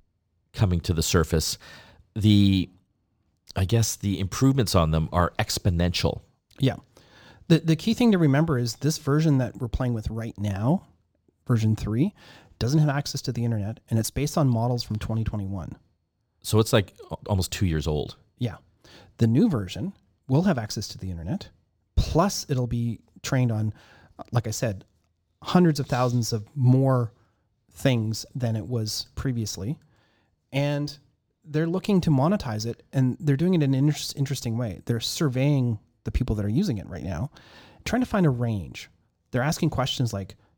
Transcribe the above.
coming to the surface the I guess the improvements on them are exponential yeah the the key thing to remember is this version that we're playing with right now version 3 doesn't have access to the internet and it's based on models from 2021 so it's like almost 2 years old yeah the new version will have access to the internet Plus, it'll be trained on, like I said, hundreds of thousands of more things than it was previously. And they're looking to monetize it and they're doing it in an interesting way. They're surveying the people that are using it right now, trying to find a range. They're asking questions like